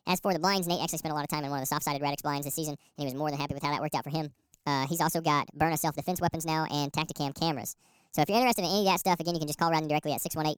As for the blinds, Nate actually spent a lot of time in one of the soft-sided Radix blinds this season, and he was more than happy with how that worked out for him. Uh, he's also got Burna self-defense weapons now and Tacticam cameras. So if you're interested in any of that stuff, again, you can just call Rodney directly at